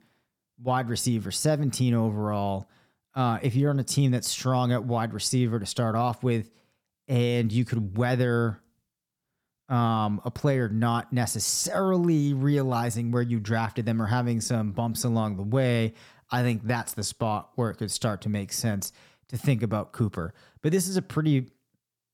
wide receiver 17 overall. Uh, if you're on a team that's strong at wide receiver to start off with, and you could weather. Um, a player not necessarily realizing where you drafted them or having some bumps along the way, I think that's the spot where it could start to make sense to think about Cooper. But this is a pretty,